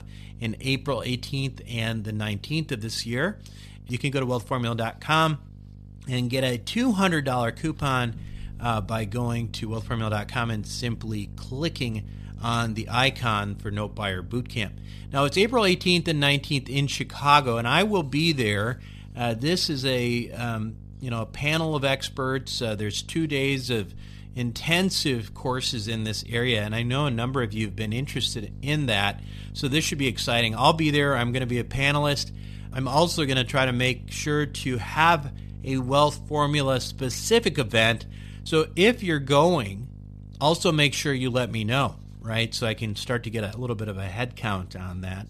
in april 18th and the 19th of this year you can go to wealthformula.com and get a $200 coupon uh, by going to wealthformula.com and simply clicking on the icon for note buyer boot now it's april 18th and 19th in chicago and i will be there uh, this is a um, you know a panel of experts uh, there's two days of intensive courses in this area and i know a number of you have been interested in that so this should be exciting i'll be there i'm going to be a panelist i'm also going to try to make sure to have a wealth formula specific event so if you're going also make sure you let me know right so i can start to get a little bit of a head count on that